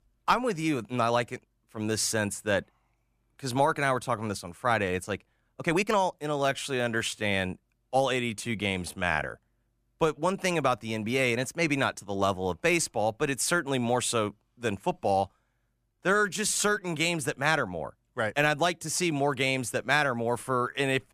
I'm with you, and I like it from this sense that because Mark and I were talking about this on Friday, it's like, okay, we can all intellectually understand all 82 games matter. But one thing about the NBA, and it's maybe not to the level of baseball, but it's certainly more so than football, there are just certain games that matter more. Right. And I'd like to see more games that matter more for and if,